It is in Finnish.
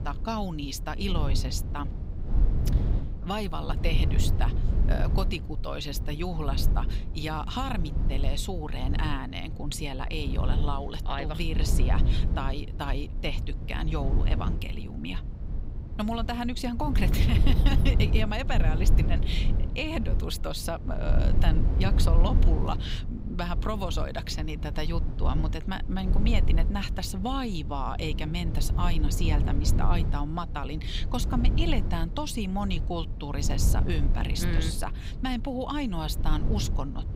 kauniista, iloisesta, vaivalla tehdystä, kotikutoisesta juhlasta ja harmittelee suureen ääneen, kun siellä ei ole laulettu Aivan. virsiä tai, tai tehtykään jouluevankeliumia? No mulla on tähän yksi ihan konkreettinen, ihan epärealistinen ehdotus tuossa tämän jakson lopulla vähän provosoidakseni tätä juttua. Mutta et mä mä niin kuin mietin, että nähtäisiin vaivaa eikä mentäs aina sieltä, mistä aita on matalin, koska me eletään tosi monikulttuurisessa ympäristössä. Mm. Mä en puhu ainoastaan